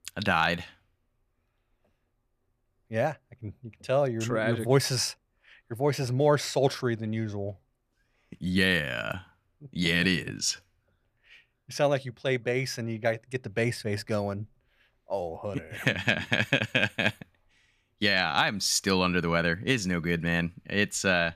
i died yeah i can, you can tell your your voice, is, your voice is more sultry than usual yeah yeah it is you sound like you play bass, and you got get the bass face going. Oh, honey. yeah, I'm still under the weather. It's no good, man. It's uh,